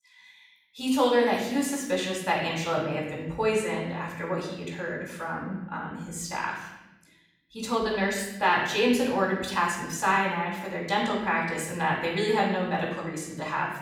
He told her that he was suspicious that Angela may have been poisoned after what he had heard from um, his staff. He told the nurse that James had ordered potassium cyanide for their dental practice and that they really had no medical reason to have